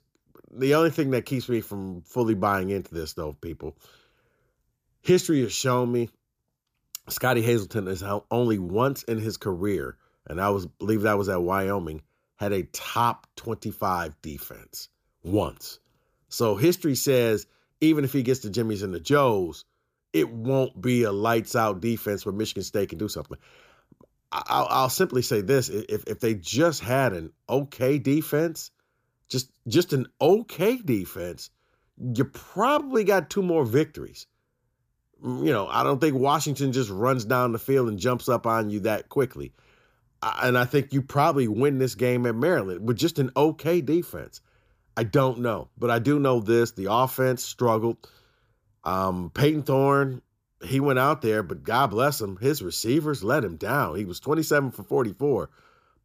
The only thing that keeps me from fully buying into this, though, people, history has shown me Scotty Hazleton is only once in his career, and I was believe that was at Wyoming, had a top 25 defense. Once. So history says even if he gets the Jimmies and the Joes, it won't be a lights out defense where Michigan State can do something. I'll, I'll simply say this: if if they just had an okay defense, just, just an okay defense, you probably got two more victories. You know, I don't think Washington just runs down the field and jumps up on you that quickly. And I think you probably win this game at Maryland with just an okay defense. I don't know, but I do know this. The offense struggled. Um, Peyton Thorne, he went out there, but God bless him. His receivers let him down. He was 27 for 44,